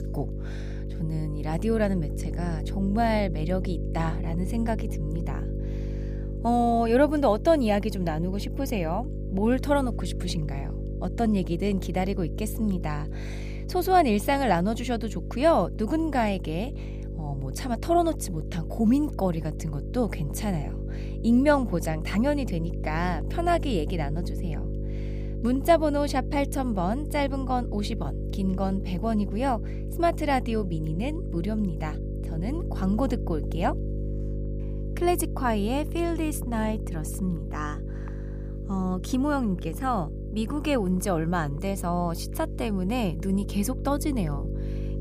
저는 이 라디오라는 매체가 정말 매력이 있다라는 생각이 듭니다. 어, 여러분도 어떤 이야기 좀 나누고 싶으세요? 뭘 털어놓고 싶으신가요? 어떤 얘기든 기다리고 있겠습니다. 소소한 일상을 나눠주셔도 좋고요. 누군가에게, 어, 뭐, 차마 털어놓지 못한 고민거리 같은 것도 괜찮아요. 익명 보장 당연히 되니까 편하게 얘기 나눠주세요. 문자번호 샵 8000번, 짧은 건 50원, 긴건 100원이고요. 스마트라디오 미니는 무료입니다. 저는 광고 듣고 올게요. 클래식 화이의 Feel This Night 들었습니다. 어, 김호영님께서 미국에 온지 얼마 안 돼서 시차 때문에 눈이 계속 떠지네요.